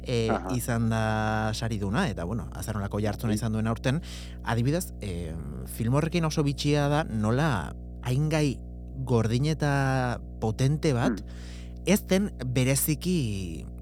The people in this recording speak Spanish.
eh, uh -huh. izan da sariduna, eta bueno, azarolako jartzen izan duen aurten, adibidez, eh, filmorrekin oso bitxia da, nola, aingai gordin eta potente bat, mm. ez den bereziki